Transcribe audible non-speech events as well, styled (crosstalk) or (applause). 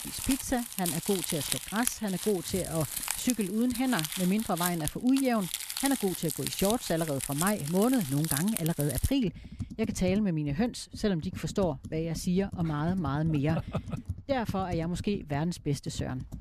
pizza, han er god til at slå græs, han er god til at cykle uden hænder, med mindre vejen er for ujævn. Han er god til at gå i shorts allerede fra maj måned, nogle gange allerede april. Jeg kan tale med mine høns, selvom de ikke forstår, hvad jeg siger, og meget, meget mere. (laughs) Derfor er jeg måske verdens bedste søren.